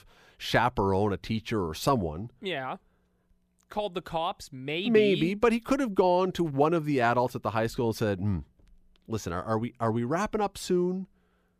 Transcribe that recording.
chaperone, a teacher, or someone. Yeah, called the cops. Maybe, maybe, but he could have gone to one of the adults at the high school and said, hmm, "Listen, are, are we are we wrapping up soon?